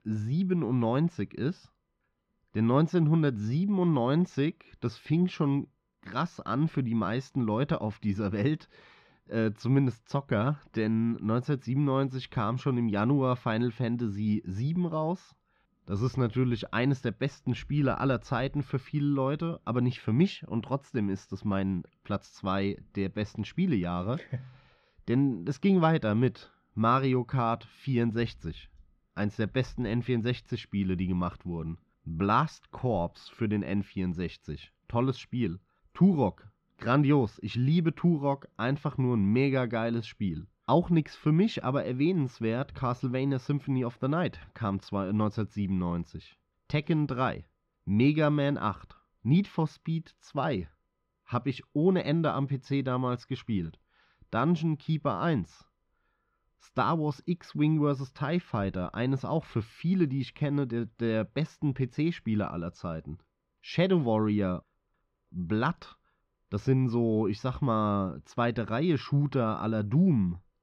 ist. Denn 1997, das fing schon krass an für die meisten Leute auf dieser Welt, äh, zumindest Zocker, denn 1997 kam schon im Januar Final Fantasy VII raus. Das ist natürlich eines der besten Spiele aller Zeiten für viele Leute, aber nicht für mich. Und trotzdem ist es mein Platz 2 der besten Spielejahre. Okay. Denn es ging weiter mit Mario Kart 64. Eines der besten N64-Spiele, die gemacht wurden. Blast Corps für den N64. Tolles Spiel. Turok. Grandios. Ich liebe Turok. Einfach nur ein mega geiles Spiel. Auch nix für mich, aber erwähnenswert. Castlevania Symphony of the Night kam zwei, 1997. Tekken 3. Mega Man 8. Need for Speed 2. Hab ich ohne Ende am PC damals gespielt. Dungeon Keeper 1. Star Wars X-Wing vs. TIE Fighter. Eines auch für viele, die ich kenne, der, der besten PC-Spieler aller Zeiten. Shadow Warrior. Blood. Das sind so, ich sag mal, zweite Reihe-Shooter aller Doom.